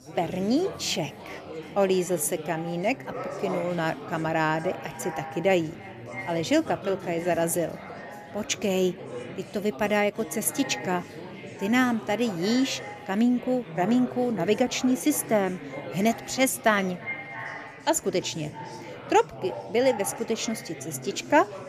perníček, olízl se kamínek a pokynul na kamarády, ať si taky dají. Ale žilka pilka je zarazil. Počkej, teď to vypadá jako cestička. Ty nám tady jíš, Kamínku, ramínku, navigační systém, hned přestaň. A skutečně. Tropky byly ve skutečnosti cestička,